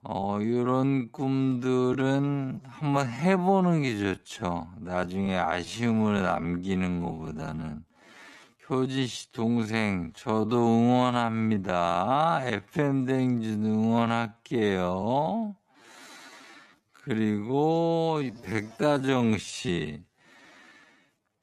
어, 요런 꿈들은 한번 해보는 게 좋죠. 나중에 아쉬움으로 남기는 것 보다는. 효진 씨 동생, 저도 응원합니다. f m 댕행진 응원할게요. 그리고 백다정 씨.